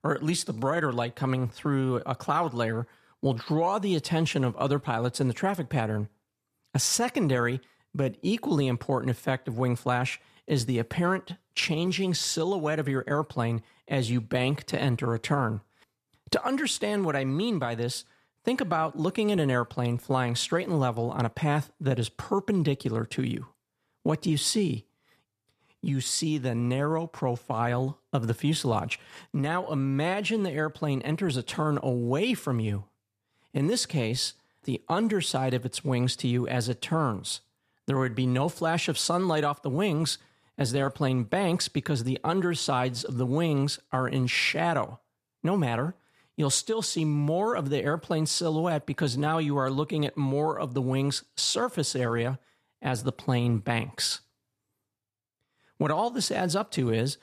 or at least the brighter light coming through a cloud layer, will draw the attention of other pilots in the traffic pattern. A secondary but equally important effect of wing flash is the apparent changing silhouette of your airplane as you bank to enter a turn. To understand what I mean by this, think about looking at an airplane flying straight and level on a path that is perpendicular to you. What do you see? You see the narrow profile of the fuselage. Now imagine the airplane enters a turn away from you. In this case, the underside of its wings to you as it turns. There would be no flash of sunlight off the wings as the airplane banks because the undersides of the wings are in shadow. No matter, you'll still see more of the airplane silhouette because now you are looking at more of the wings' surface area as the plane banks. What all this adds up to is